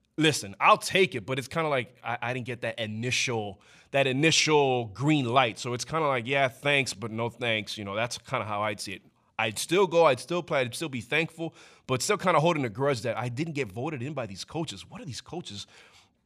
listen, I'll take it, but it's kinda of like I, I didn't get that initial, that initial green light. So it's kind of like, yeah, thanks, but no thanks. You know, that's kind of how I'd see it. I'd still go, I'd still play, I'd still be thankful, but still kind of holding a grudge that I didn't get voted in by these coaches. What are these coaches